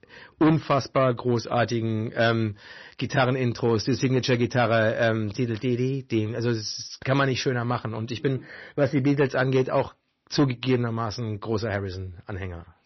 unfassbar großartigen ähm, Gitarrenintros, die Signature-Gitarre-Titel DD, ähm, also das kann man nicht schöner machen. Und ich bin, was die Beatles angeht, auch zugegebenermaßen großer Harrison-Anhänger.